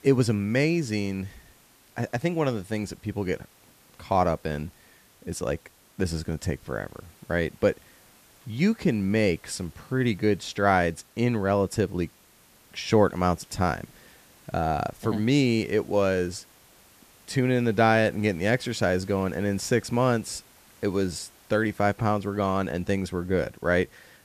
it was amazing. I, I think one of the things that people get caught up in is like, this is going to take forever, right? But you can make some pretty good strides in relatively short amounts of time. Uh, for mm-hmm. me, it was tuning in the diet and getting the exercise going. And in six months, it was 35 pounds were gone and things were good, right?